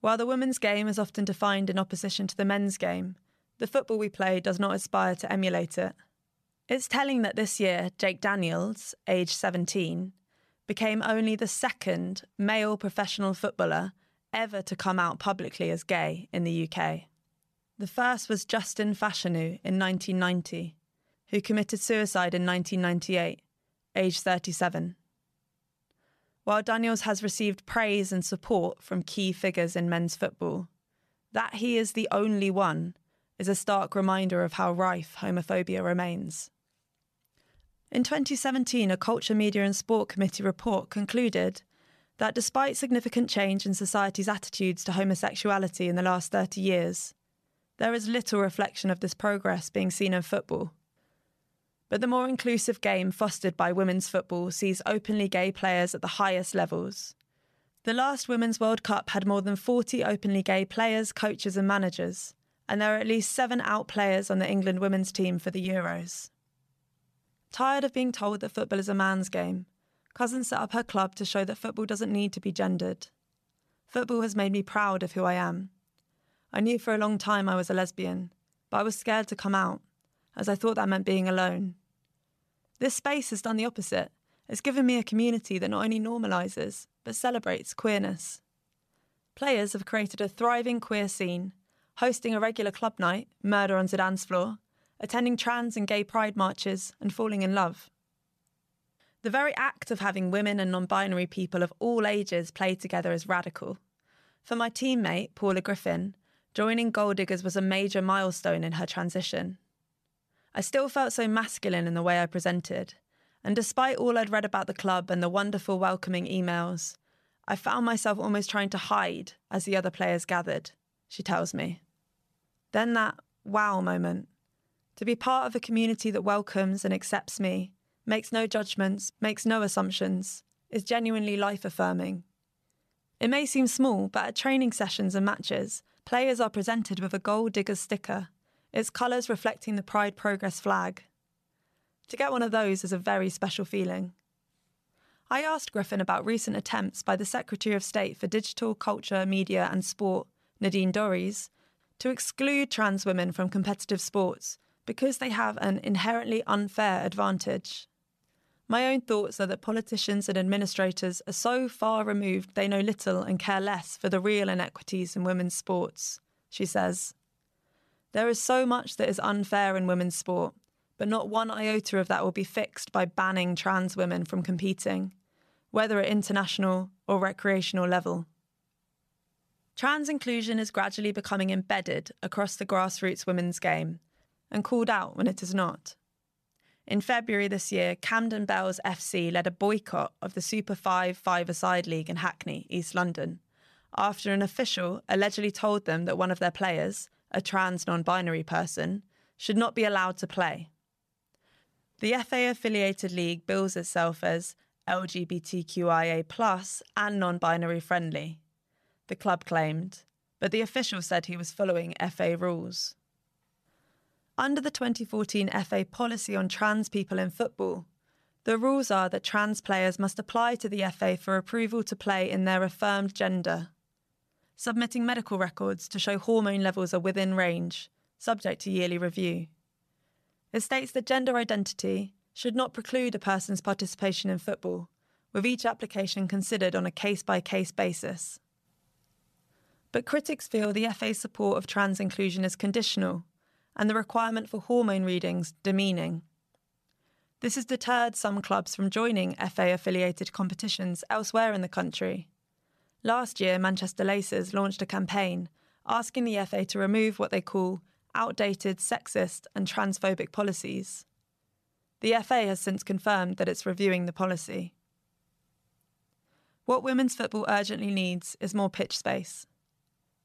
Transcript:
while the women's game is often defined in opposition to the men's game the football we play does not aspire to emulate it it's telling that this year jake daniels aged 17 became only the second male professional footballer ever to come out publicly as gay in the uk the first was Justin Fashenu in 1990, who committed suicide in 1998, aged 37. While Daniels has received praise and support from key figures in men's football, that he is the only one is a stark reminder of how rife homophobia remains. In 2017, a Culture, Media and Sport Committee report concluded that despite significant change in society's attitudes to homosexuality in the last 30 years there is little reflection of this progress being seen in football but the more inclusive game fostered by women's football sees openly gay players at the highest levels the last women's world cup had more than 40 openly gay players coaches and managers and there are at least seven out players on the england women's team for the euros. tired of being told that football is a man's game cousin set up her club to show that football doesn't need to be gendered football has made me proud of who i am. I knew for a long time I was a lesbian, but I was scared to come out, as I thought that meant being alone. This space has done the opposite. It's given me a community that not only normalises, but celebrates queerness. Players have created a thriving queer scene, hosting a regular club night, murder on Zidane's floor, attending trans and gay pride marches, and falling in love. The very act of having women and non binary people of all ages play together is radical. For my teammate, Paula Griffin, Joining Gold Diggers was a major milestone in her transition. I still felt so masculine in the way I presented, and despite all I'd read about the club and the wonderful welcoming emails, I found myself almost trying to hide as the other players gathered, she tells me. Then that wow moment to be part of a community that welcomes and accepts me, makes no judgments, makes no assumptions, is genuinely life-affirming. It may seem small, but at training sessions and matches, Players are presented with a gold digger sticker, its colours reflecting the Pride Progress flag. To get one of those is a very special feeling. I asked Griffin about recent attempts by the Secretary of State for Digital, Culture, Media and Sport, Nadine Dorries, to exclude trans women from competitive sports because they have an inherently unfair advantage. My own thoughts are that politicians and administrators are so far removed they know little and care less for the real inequities in women's sports, she says. There is so much that is unfair in women's sport, but not one iota of that will be fixed by banning trans women from competing, whether at international or recreational level. Trans inclusion is gradually becoming embedded across the grassroots women's game and called out when it is not in february this year camden bells fc led a boycott of the super 5-5 Five side league in hackney east london after an official allegedly told them that one of their players a trans non-binary person should not be allowed to play the fa-affiliated league bills itself as lgbtqia plus and non-binary friendly the club claimed but the official said he was following fa rules under the 2014 FA policy on trans people in football, the rules are that trans players must apply to the FA for approval to play in their affirmed gender, submitting medical records to show hormone levels are within range, subject to yearly review. It states that gender identity should not preclude a person's participation in football, with each application considered on a case by case basis. But critics feel the FA's support of trans inclusion is conditional and the requirement for hormone readings demeaning this has deterred some clubs from joining fa-affiliated competitions elsewhere in the country last year manchester laces launched a campaign asking the fa to remove what they call outdated sexist and transphobic policies the fa has since confirmed that it's reviewing the policy what women's football urgently needs is more pitch space